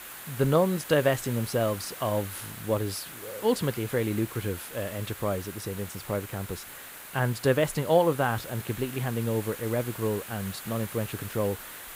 the nuns divesting themselves of what is ultimately a fairly lucrative uh, enterprise at the St. Vincent's private campus, and divesting all of that and completely handing over irrevocable and non-influential control